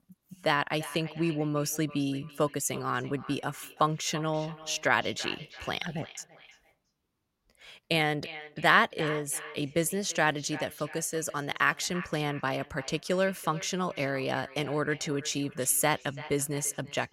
that i think we will mostly be focusing on would be a functional strategy plan and that is a business strategy that focuses on the action plan by a particular functional area in order to achieve the set of business